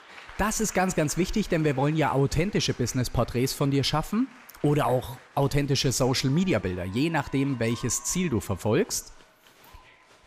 Das ist ganz, ganz wichtig, denn wir wollen ja authentische Business-Porträts von dir schaffen oder auch authentische Social-Media-Bilder, je nachdem, welches Ziel du verfolgst.